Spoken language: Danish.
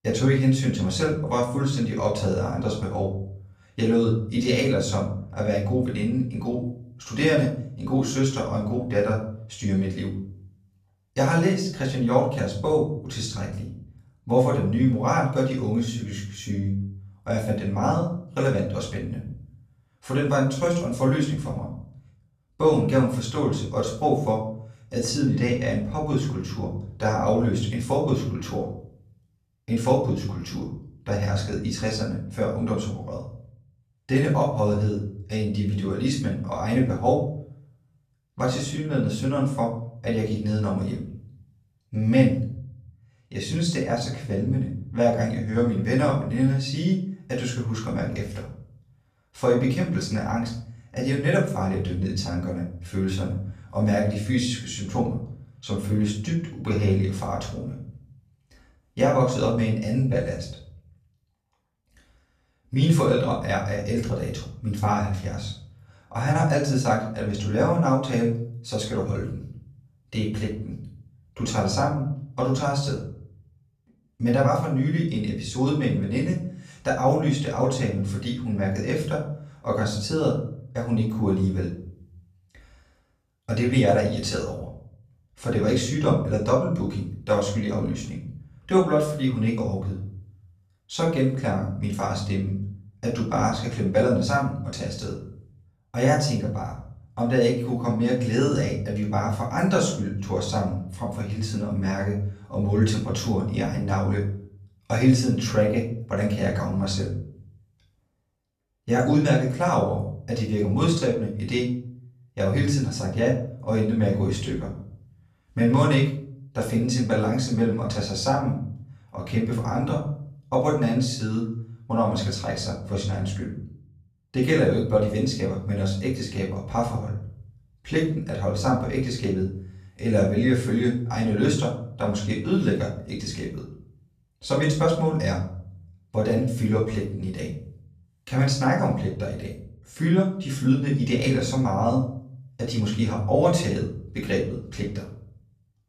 Jeg tog ikke hensyn til mig selv og var fuldstændig optaget af andres behov. Jeg lod idealer som at være en god veninde, en god studerende, en god søster og en god datter styre mit liv. Jeg har læst Christian Hjortkærs bog Utilstrækkelig. Hvorfor den nye moral gør de unge psykisk syge. Og jeg fandt den meget relevant og spændende. For den var en trøst og en forløsning for mig. Bogen gav en forståelse og et sprog for, at tiden i dag er en påbudskultur, der har afløst en forbudskultur en forbudskultur, der herskede i 60'erne før ungdomsoprøret. Denne ophøjhed af individualismen og egne behov var til synlædende synderen for, at jeg gik ned og hjem. Men jeg synes, det er så kvalmende, hver gang jeg hører mine venner og veninder sige, at du skal huske at mærke efter. For i bekæmpelsen af angst er det jo netop farligt at dykke ned i tankerne, følelserne og mærke de fysiske symptomer, som føles dybt ubehagelige og faretroende. Jeg er vokset op med en anden ballast. Mine forældre er af ældre dato. Min far er 70. Og han har altid sagt, at hvis du laver en aftale, så skal du holde den. Det er pligten. Du tager dig sammen, og du tager sted. Men der var for nylig en episode med en veninde, der aflyste aftalen, fordi hun mærkede efter og konstaterede, at hun ikke kunne alligevel. Og det blev jeg da irriteret over. For det var ikke sygdom eller dobbeltbooking, der var skyld i aflysningen. Det var blot, fordi hun ikke orkede. Så genklanger min fars stemme, at du bare skal klemme ballerne sammen og tage afsted. Og jeg tænker bare, om der ikke kunne komme mere glæde af, at vi bare for andres skyld tog os sammen, frem for hele tiden at mærke og måle temperaturen i egen navle, og hele tiden tracke, hvordan jeg kan jeg gavne mig selv. Jeg er udmærket klar over, at det virker modstræbende i det, jeg jo hele tiden har sagt ja og endte med at gå i stykker. Men må den ikke, der findes en balance mellem at tage sig sammen og kæmpe for andre, og på den anden side, hvornår man skal trække sig for sin egen skyld. Det gælder jo ikke blot i venskaber, men også ægteskaber og parforhold. Pligten at holde sammen på ægteskabet, eller at vælge at følge egne lyster, der måske ødelægger ægteskabet. Så mit spørgsmål er, hvordan fylder pligten i dag? Kan man snakke om pligter i dag? Fylder de flydende idealer så meget, at de måske har overtaget begrebet pligter?